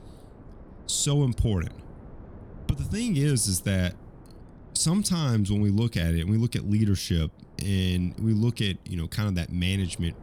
So important. But the thing is, is that sometimes when we look at it and we look at leadership and we look at, you know, kind of that management